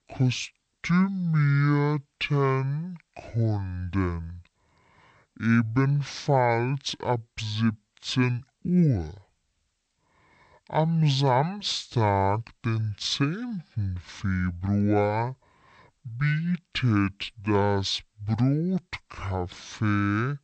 kostümierten Kunden, ebenfalls ab 17 Uhr. Am Samstag, den 10. Februar bietet das Brotkaffee